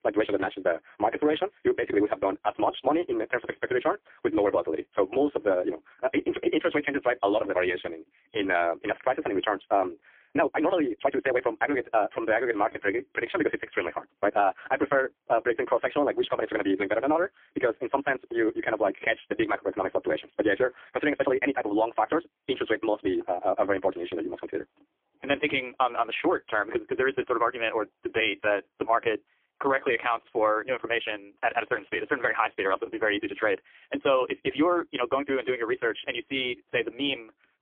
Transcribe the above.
like duration that matches the market's duration you basically would have done as much money in terms of expected return with lower volatility so most of the you know uh, inter- interest rate changes drive a lot of the variation in in uh, in asset prices and in returns um, now i normally try to stay away from aggregate uh, from the aggregate market pred- prediction because it's extremely hard right uh, i prefer uh, predicting cross-sectional like which companies are going to be doing better than other because in some sense you you kind of like catch the big macroeconomic fluctuations but yeah if you're considering especially any type of long factors interest rate must be uh, a, a very important issue that you must consider and then thinking on on the short term because because there is this sort of argument or debate that the market correctly accounts for new information at, at a certain speed a certain very high speed or else it would be very easy to trade and so if if you're you know going through and doing your research and you see say the meme